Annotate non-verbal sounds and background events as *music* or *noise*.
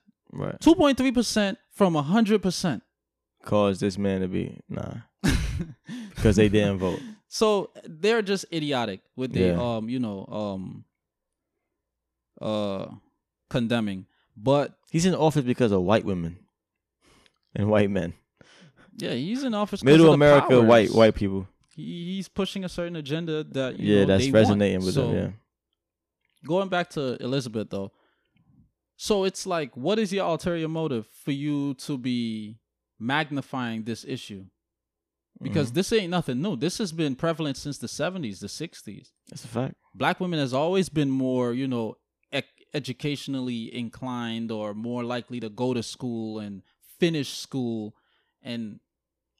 Right. Two point three percent from hundred percent. caused this man to be nah *laughs* *laughs* because they didn't vote. So they're just idiotic with the yeah. um, you know um uh condemning. But he's in office because of white women and white men. Yeah, he's in office because *laughs* of Middle America the white white people. He he's pushing a certain agenda that you Yeah, know, that's they resonating want. with so, him, Yeah. Going back to Elizabeth though. So it's like what is your ulterior motive for you to be magnifying this issue? Because mm-hmm. this ain't nothing new. This has been prevalent since the 70s, the 60s. That's a fact. Black women has always been more, you know, ec- educationally inclined or more likely to go to school and finish school and